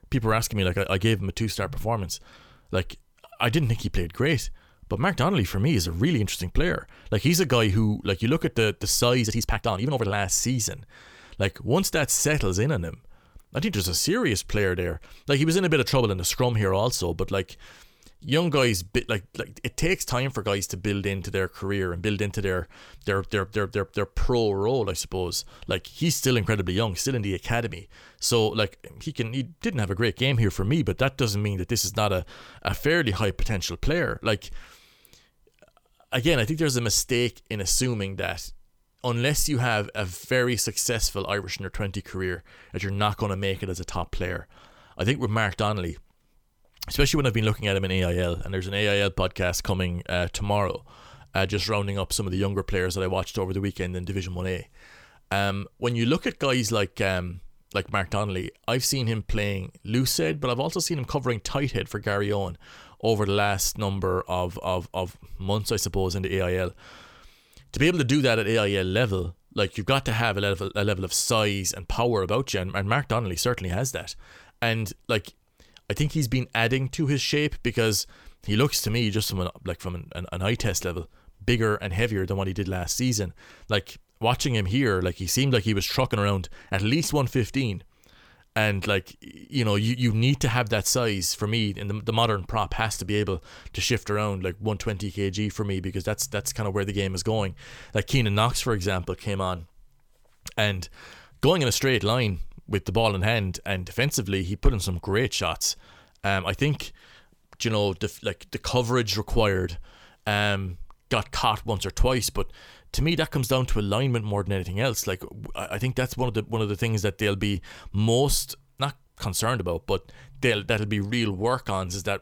people are asking me like I, I gave him a two-star performance. Like I didn't think he played great, but Mark Donnelly for me is a really interesting player. Like he's a guy who like you look at the the size that he's packed on even over the last season. Like once that settles in on him. I think there's a serious player there. Like he was in a bit of trouble in the scrum here, also. But like young guys, bit like, like it takes time for guys to build into their career and build into their, their their their their their pro role. I suppose. Like he's still incredibly young, still in the academy. So like he can he didn't have a great game here for me, but that doesn't mean that this is not a a fairly high potential player. Like again, I think there's a mistake in assuming that. Unless you have a very successful Irish under-20 career, that you're not going to make it as a top player. I think with Mark Donnelly, especially when I've been looking at him in AIL, and there's an AIL podcast coming uh, tomorrow, uh, just rounding up some of the younger players that I watched over the weekend in Division 1A. Um, when you look at guys like um, like Mark Donnelly, I've seen him playing loose head, but I've also seen him covering tight head for Gary Owen over the last number of, of, of months, I suppose, in the AIL. To be able to do that at AIL level, like you've got to have a level, a level of size and power about you, and Mark Donnelly certainly has that, and like, I think he's been adding to his shape because he looks to me just from a, like from an, an eye test level bigger and heavier than what he did last season. Like watching him here, like he seemed like he was trucking around at least one fifteen. And, like, you know, you, you need to have that size for me, and the, the modern prop has to be able to shift around like 120 kg for me because that's that's kind of where the game is going. Like, Keenan Knox, for example, came on and going in a straight line with the ball in hand, and defensively, he put in some great shots. Um, I think, you know, the, like the coverage required um, got caught once or twice, but. To me, that comes down to alignment more than anything else. Like, I think that's one of the one of the things that they'll be most not concerned about, but they that'll be real work on. Is that